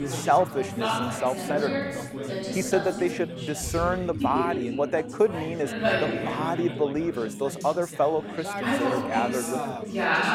selfishness and self-centeredness he said that they should discern the body and what that could mean is the body of believers those other fellow christians that are gathered with them